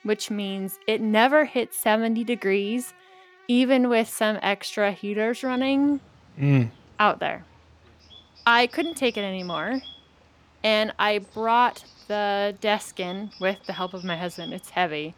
which means it never hit seventy degrees, even with some extra heaters running mm. out there. I couldn't take it anymore, and I brought the desk in with the help of my husband. It's heavy.